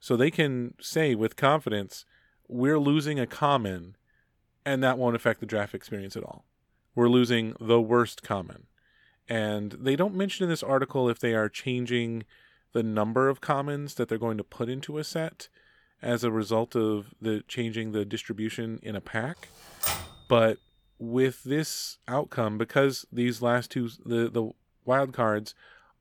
So they can say with confidence, we're losing a common, and that won't affect the draft experience at all. We're losing the worst common, and they don't mention in this article if they are changing the number of commons that they're going to put into a set as a result of the changing the distribution in a pack. But with this outcome, because these last two, the, the wild cards